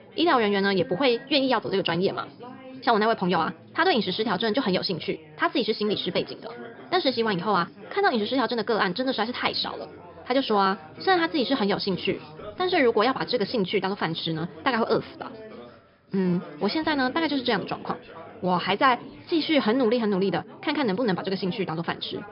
，医疗人员呢也不会愿意要走这个专业嘛。像我那位朋友啊，他对饮食失调症就很有兴趣，他自己是心理师背景的，但实习完以后啊，看到饮食失调症的个案真的实在是太少了，他就说啊，虽然他自己是很有兴趣，但是如果要把这个兴趣当做饭吃呢，大概会饿死吧。嗯，我现在呢，大概就是这样的状况。我还在继续很努力、很努力的看看能不能把这个兴趣当做饭吃